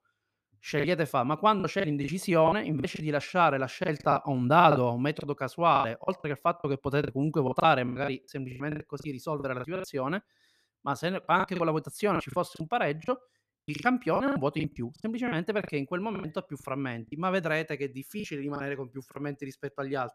scegliete fa. Ma quando c'è l'indecisione, invece di lasciare la scelta a un dado, a un metodo casuale, oltre che al fatto che potete comunque votare e magari semplicemente così risolvere la situazione, ma se anche con la votazione ci fosse un pareggio, il campione ha un voto in più, semplicemente perché in quel momento ha più frammenti, ma vedrete che è difficile rimanere con più frammenti rispetto agli